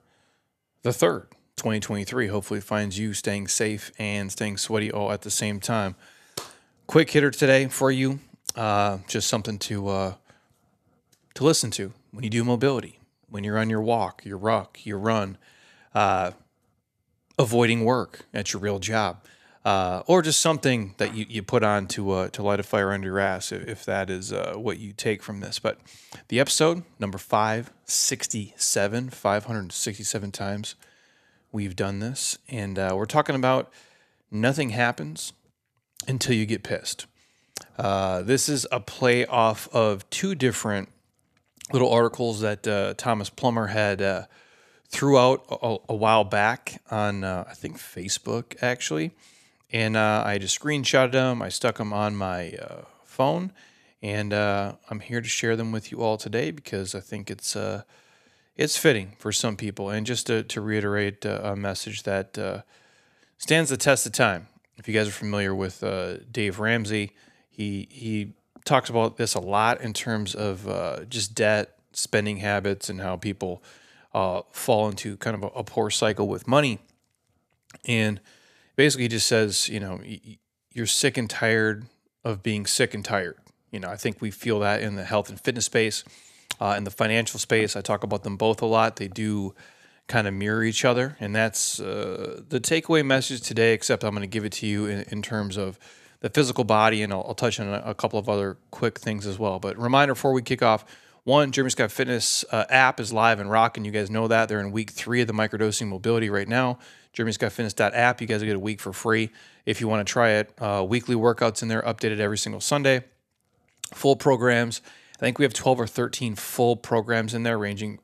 the 3rd, 2023. Hopefully it finds you staying safe and staying sweaty all at the same time. Quick hitter today for you, uh, just something to uh, to listen to when you do mobility, when you're on your walk, your rock, your run, uh, avoiding work at your real job. Uh, or just something that you, you put on to, uh, to light a fire under your ass, if, if that is uh, what you take from this. But the episode number 567, 567 times we've done this. And uh, we're talking about nothing happens until you get pissed. Uh, this is a play off of two different little articles that uh, Thomas Plummer had uh, threw out a, a while back on, uh, I think, Facebook, actually. And uh, I just screenshotted them. I stuck them on my uh, phone, and uh, I'm here to share them with you all today because I think it's uh, it's fitting for some people, and just to, to reiterate a message that uh, stands the test of time. If you guys are familiar with uh, Dave Ramsey, he he talks about this a lot in terms of uh, just debt, spending habits, and how people uh, fall into kind of a poor cycle with money, and Basically, he just says, you know, you're sick and tired of being sick and tired. You know, I think we feel that in the health and fitness space, uh, in the financial space. I talk about them both a lot. They do kind of mirror each other, and that's uh, the takeaway message today. Except, I'm going to give it to you in, in terms of the physical body, and I'll, I'll touch on a couple of other quick things as well. But reminder before we kick off: one, Jeremy Scott Fitness uh, app is live and rocking. You guys know that they're in week three of the microdosing mobility right now. Jeremy's got fitness. app. You guys will get a week for free if you want to try it. Uh, weekly workouts in there, updated every single Sunday. Full programs. I think we have 12 or 13 full programs in there, ranging